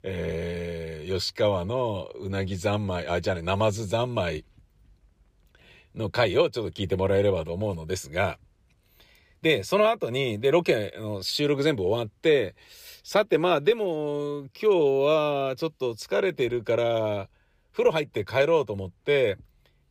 、えー、吉川のうなぎ三昧、あ、じゃあね、生酢三昧の回をちょっと聞いてもらえればと思うのですが、で、その後に、で、ロケの収録全部終わって、さて、まあ、でも、今日はちょっと疲れてるから、風呂入って帰ろうと思って